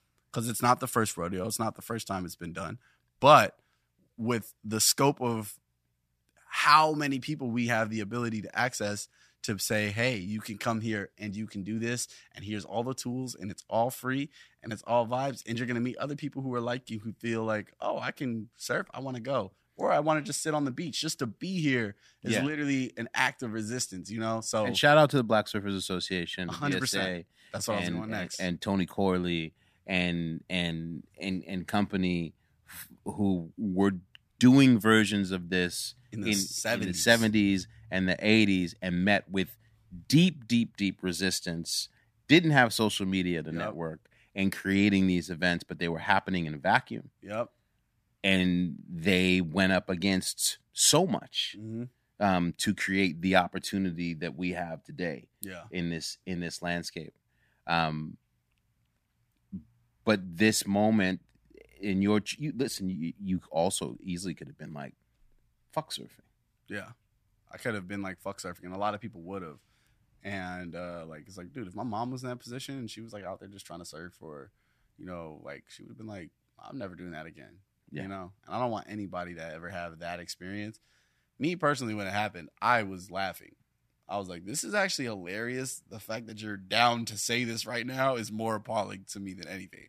cuz it's not the first rodeo it's not the first time it's been done but with the scope of how many people we have the ability to access to say hey you can come here and you can do this and here's all the tools and it's all free and it's all vibes and you're going to meet other people who are like you who feel like oh I can surf I want to go or I want to just sit on the beach just to be here is yeah. literally an act of resistance you know so and shout out to the Black Surfers Association one hundred doing next, and, and Tony Corley and, and and and company who were doing versions of this in the in, 70s, in the 70s. And the 80s, and met with deep, deep, deep resistance, didn't have social media to yep. network and creating these events, but they were happening in a vacuum. Yep. And they went up against so much mm-hmm. um, to create the opportunity that we have today yeah. in, this, in this landscape. Um, but this moment in your, you listen, you, you also easily could have been like, fuck surfing. Yeah. I could have been like fuck surfing, and a lot of people would have. And uh, like, it's like, dude, if my mom was in that position, and she was like out there just trying to surf for, you know, like she would have been like, I'm never doing that again. Yeah. You know, and I don't want anybody to ever have that experience. Me personally, when it happened, I was laughing. I was like, this is actually hilarious. The fact that you're down to say this right now is more appalling to me than anything.